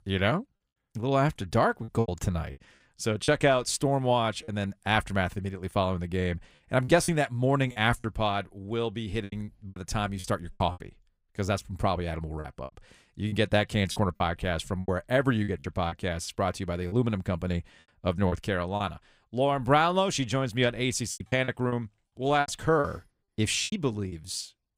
you know? A little after dark with Gold tonight. So check out Stormwatch and then Aftermath immediately following the game. And I'm guessing that morning after pod will be hitting by the time you start your coffee because that's when probably Adam will wrap up. You can get that Can's Corner podcast from wherever you get your podcasts, it's brought to you by the Aluminum Company of North Carolina. Lauren Brownlow, she joins me on ACC Panic Room. We'll ask her if she believes